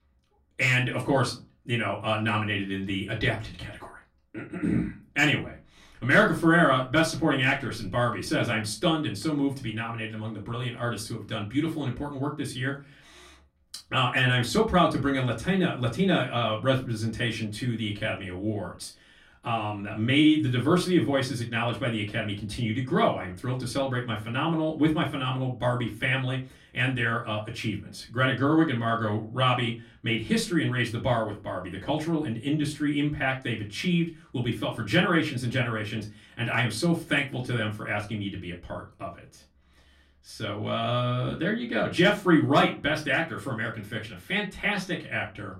and of course, you know, uh, nominated in the adapted category. anyway, America Ferrera, Best Supporting Actress in Barbie, says, "I am stunned and so moved to be nominated among the brilliant artists who have done beautiful and important work this year, uh, and I'm so proud to bring a Latina Latina uh, representation to the Academy Awards." Um, May the diversity of voices acknowledged by the Academy continue to grow. I am thrilled to celebrate my phenomenal, with my phenomenal Barbie family and their uh, achievements. Greta Gerwig and Margot Robbie made history and raised the bar with Barbie. The cultural and industry impact they've achieved will be felt for generations and generations, and I am so thankful to them for asking me to be a part of it. So uh, there you go. Jeffrey Wright, best actor for American fiction. A fantastic actor.